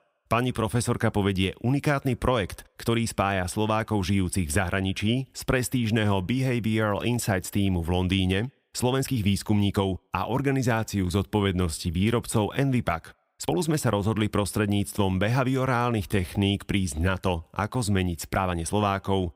Pani profesorka povedie unikátny projekt, ktorý spája Slovákov žijúcich v zahraničí z prestížneho Behavioral Insights týmu v Londýne, slovenských výskumníkov a organizáciu zodpovednosti odpovednosti výrobcov Envipak. Spolu sme sa rozhodli prostredníctvom behaviorálnych techník prísť na to, ako zmeniť správanie Slovákov